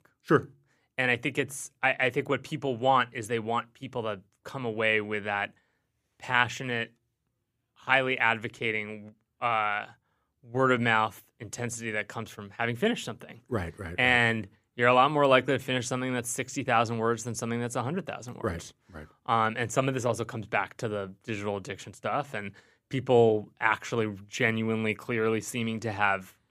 Sure. And I think it's – I think what people want is they want people to come away with that passionate, highly advocating uh, word-of-mouth intensity that comes from having finished something. Right, right. And right. you're a lot more likely to finish something that's 60,000 words than something that's 100,000 words. Right, right. Um, and some of this also comes back to the digital addiction stuff and – people actually genuinely clearly seeming to have